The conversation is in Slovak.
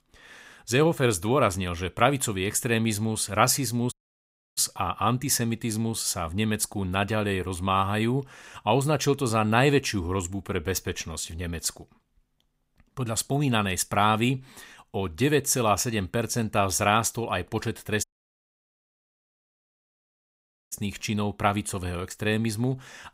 Serofers zdôraznil, že pravicový extrémizmus, rasizmus a antisemitizmus sa v Nemecku naďalej rozmáhajú a označil to za najväčšiu hrozbu pre bezpečnosť v Nemecku. Podľa spomínanej správy o 9,7 zrástol aj počet trestných činov pravicového extrémizmu